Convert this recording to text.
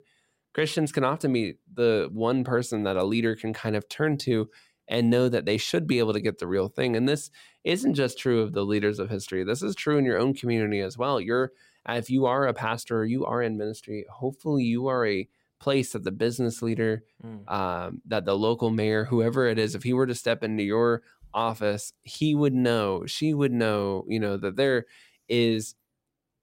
Christians can often be the one person that a leader can kind of turn to and know that they should be able to get the real thing. And this isn't just true of the leaders of history; this is true in your own community as well. You're, if you are a pastor, or you are in ministry. Hopefully, you are a Place that the business leader, mm. um, that the local mayor, whoever it is, if he were to step into your office, he would know, she would know, you know, that there is